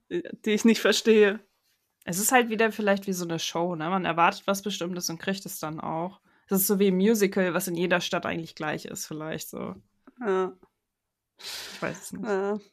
die ich nicht verstehe. Es ist halt wieder vielleicht wie so eine Show, ne? Man erwartet was Bestimmtes und kriegt es dann auch. Das ist so wie ein Musical, was in jeder Stadt eigentlich gleich ist, vielleicht so. Ja. Ich weiß es nicht. Ja.